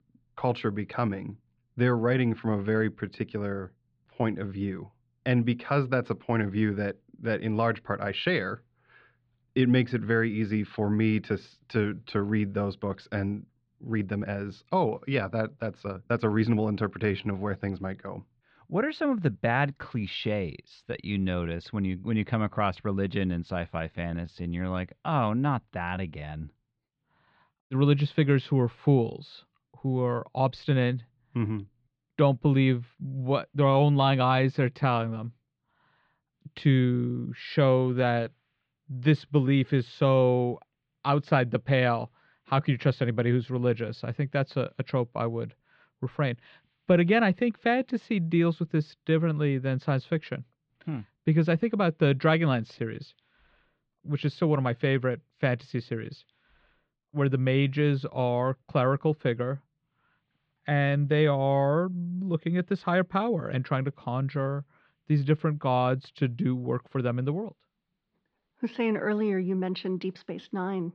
culture becoming, they're writing from a very particular point of view, and because that's a point of view that that in large part I share. It makes it very easy for me to to to read those books and read them as oh yeah that that's a that's a reasonable interpretation of where things might go. What are some of the bad cliches that you notice when you when you come across religion and sci-fi fantasy? And you're like oh not that again. The religious figures who are fools who are obstinate mm-hmm. don't believe what their own lying eyes are telling them to show that this belief is so outside the pale how can you trust anybody who's religious i think that's a, a trope i would refrain but again i think fantasy deals with this differently than science fiction hmm. because i think about the dragonlance series which is still one of my favorite fantasy series where the mages are clerical figure and they are looking at this higher power and trying to conjure these different gods to do work for them in the world Hussein, earlier you mentioned Deep Space Nine.